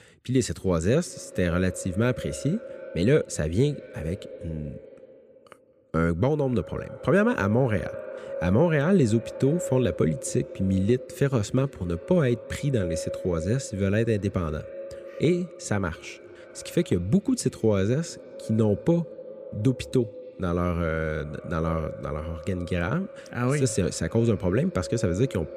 Puis les C3S, c'était relativement apprécié, mais là, ça vient avec une. Un bon nombre de problèmes. Premièrement, à Montréal. À Montréal, les hôpitaux font de la politique puis militent férocement pour ne pas être pris dans les C3S. Ils veulent être indépendants. Et ça marche. Ce qui fait qu'il y a beaucoup de C3S qui n'ont pas d'hôpitaux dans leur, euh, dans leur, dans leur organigramme. Ah oui. Ça, c'est, ça cause un problème parce que ça veut dire qu'ils n'ont